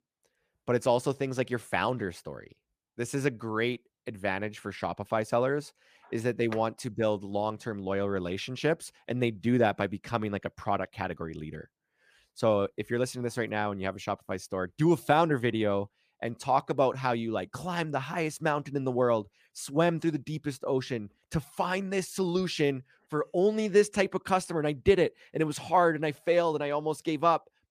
but it's also things like your founder story this is a great advantage for shopify sellers is that they want to build long-term loyal relationships and they do that by becoming like a product category leader so if you're listening to this right now and you have a Shopify store, do a founder video and talk about how you like climbed the highest mountain in the world, swim through the deepest ocean to find this solution for only this type of customer. And I did it and it was hard and I failed and I almost gave up,